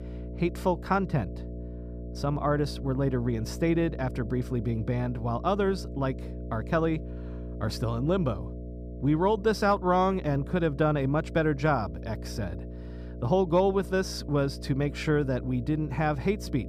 hateful content. Some artists were later reinstated after briefly being banned, while others, like R. Kelly, are still in limbo. We rolled this out wrong and could have done a much better job, X said. The whole goal with this was to make sure that we didn't have hate